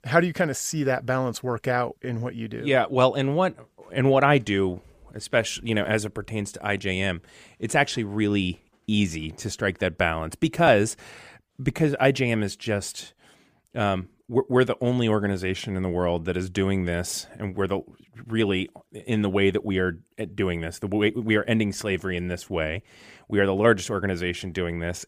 how do you kind of see that balance work out in what you do? Yeah. Well, in what, in what I do, especially, you know, as it pertains to IJM, it's actually really easy to strike that balance because, because IJM is just, um, we're the only organization in the world that is doing this, and we're the really in the way that we are doing this. The way we are ending slavery in this way, we are the largest organization doing this,